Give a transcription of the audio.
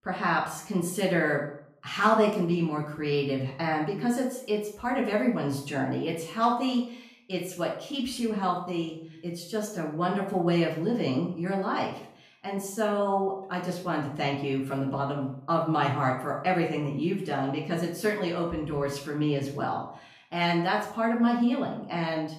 perhaps consider how they can be more creative and because it's it's part of everyone's journey it's healthy it's what keeps you healthy it's just a wonderful way of living your life and so i just wanted to thank you from the bottom of my heart for everything that you've done because it's certainly opened doors for me as well and that's part of my healing and